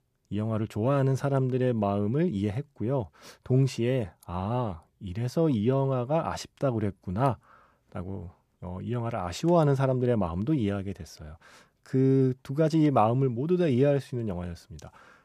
이 영화를 좋아하는 사람들의 마음을 이해했고요 동시에 아 이래서 이 영화가 아쉽다고 그랬구나 라고 이 영화를 아쉬워하는 사람들의 마음도 이해하게 됐어요. 그두 가지 마음을 모두 다 이해할 수 있는 영화였습니다.